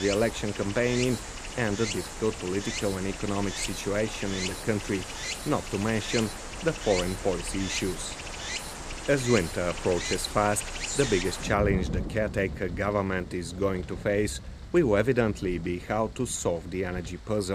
the election campaigning and the difficult political and economic situation in the country, not to mention the foreign policy issues. as winter approaches fast, the biggest challenge the caretaker government is going to face will evidently be how to solve the energy